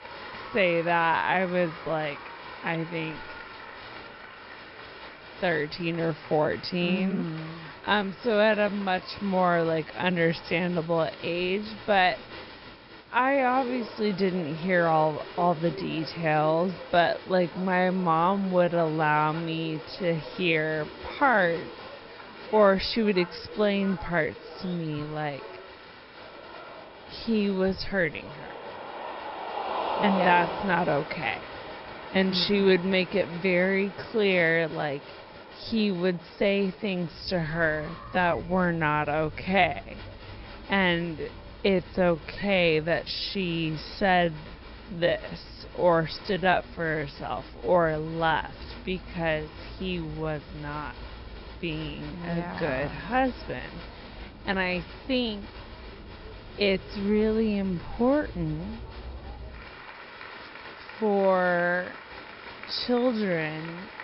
say that I was like, I think thirteen or fourteen. Mm-hmm. Um so at a much more like understandable age. But I obviously didn't hear all, all the details, but like my mom would allow me to hear parts or she would explain parts to me like he was hurting her. And yeah. that's not okay. And she would make it very clear, like he would say things to her that were not okay, and it's okay that she said this or stood up for herself or left because he was not being a yeah. good husband. And I think it's really important for children